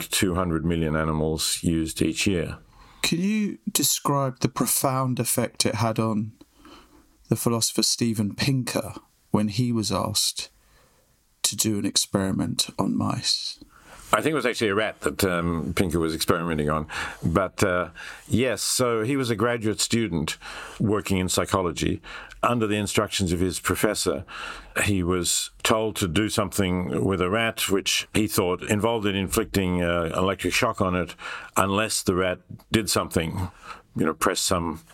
200 million animals used each year. Can you describe the profound effect it had on the philosopher Steven Pinker when he was asked? to do an experiment on mice. i think it was actually a rat that um, pinker was experimenting on. but uh, yes, so he was a graduate student working in psychology under the instructions of his professor. he was told to do something with a rat, which he thought involved in inflicting an uh, electric shock on it. unless the rat did something, you know, press some